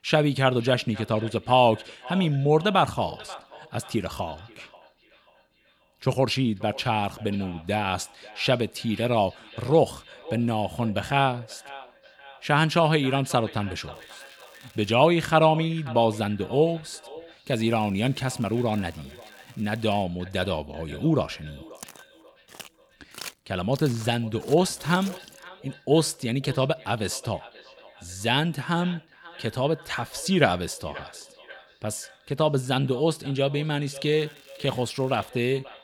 شوی کرد و جشنی که تا روز پاک همین مرده برخواست از تیر خاک چو خورشید بر چرخ بنمود دست شب تیره را رخ به ناخن بخست شهنشاه ایران سر و تن بشست به جایی خرامید با زند اوست که از ایرانیان کس مرو را ندید نه دام و دداوای او را شنید کلمات زند اوست هم این اوست یعنی کتاب اوستا زند هم کتاب تفسیر اوستا هست پس کتاب زند اوست اینجا به این معنی است که که خسرو رفته